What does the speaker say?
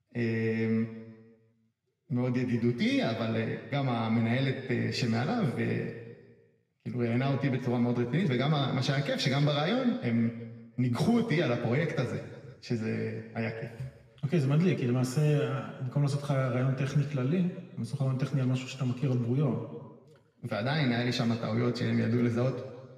אה, מאוד ידידותי, אבל אה, גם המנהלת אה, שמעליו, כאילו, ראיינה אותי בצורה מאוד רצינית, וגם מה שהיה כיף, שגם ברעיון, הם ניגחו אותי על הפרויקט הזה, שזה היה כיף. אוקיי, okay, זה מדליק, כי למעשה, במקום לעשות לך רעיון טכני כללי, בסופו של דבר רעיון טכני על משהו שאתה מכיר על ברויו. ועדיין, היה לי שם טעויות שהם ידעו לזהות